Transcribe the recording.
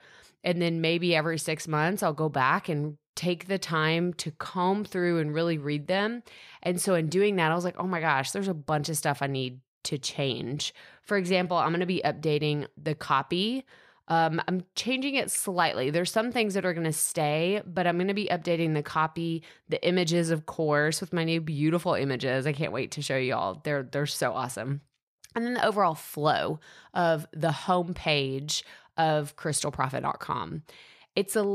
and then maybe every six months I'll go back and take the time to comb through and really read them. And so in doing that, I was like, oh my gosh, there's a bunch of stuff I need to change. For example, I'm going to be updating the copy. Um, I'm changing it slightly. There's some things that are gonna stay, but I'm gonna be updating the copy, the images, of course, with my new beautiful images. I can't wait to show y'all. They're they're so awesome. And then the overall flow of the homepage of crystalprofit.com. It's a